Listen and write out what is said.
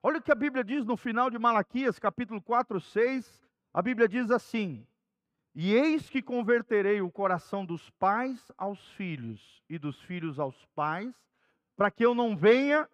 Olha o que a Bíblia diz no final de Malaquias, capítulo 4, 6. A Bíblia diz assim: E eis que converterei o coração dos pais aos filhos e dos filhos aos pais, para que eu não venha